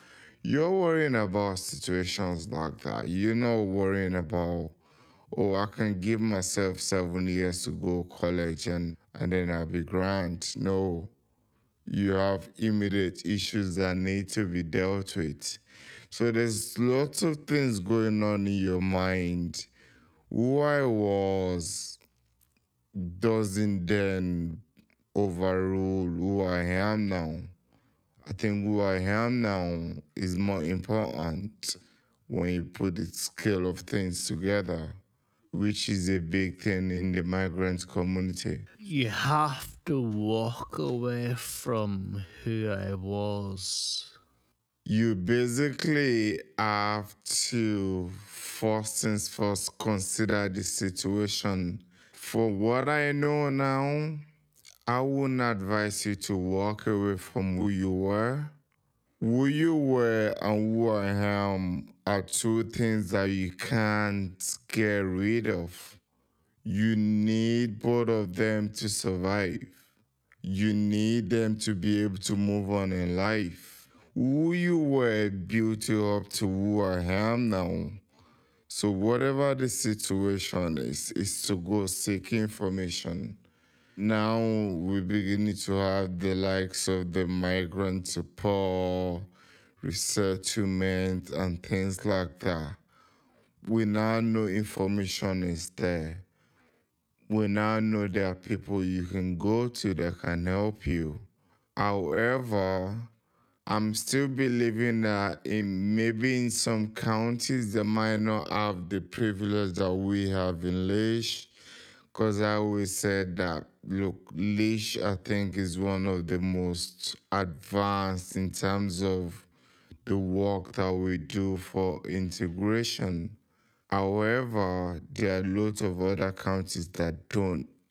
You're worrying about situations like that. You're not worrying about, oh, I can give myself seven years to go to college and, and then I'll be grand. No. You have immediate issues that need to be dealt with. So there's lots of things going on in your mind. Who I was doesn't then overrule who I am now. I think who I am now is more important when you put the scale of things together, which is a big thing in the migrant community. You have to walk away from who I was. You basically have to first things first consider the situation. For what I know now, I wouldn't advise you to walk away from who you were. Who you were and who I am are two things that you can't get rid of. You need both of them to survive. You need them to be able to move on in life. Who you were built you up to who I am now so, whatever the situation is, is to go seek information. Now we're beginning to have the likes of the migrant support, resettlement, and things like that. We now know information is there. We now know there are people you can go to that can help you. However, I'm still believing that in, maybe in some counties, they might not have the privilege that we have in Leash, because I always said that, look, Leash, I think, is one of the most advanced in terms of the work that we do for integration. However, there are a lot of other counties that don't